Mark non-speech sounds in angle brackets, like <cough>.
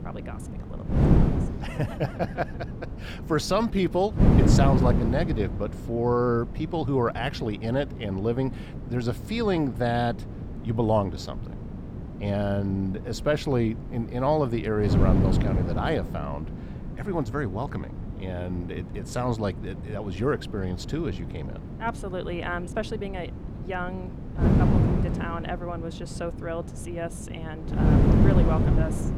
Probably gossiping a little bit, to be honest. <laughs> <laughs> for some people, it sounds like a negative, but for people who are actually in it and living, there's a feeling that you belong to something. And especially in, in all of the areas around Mills County that I have found, everyone's very welcoming. And it, it sounds like it, it, that was your experience too as you came in. Absolutely. Um, especially being a Young uh, couple coming to town, everyone was just so thrilled to see us and um, really welcomed us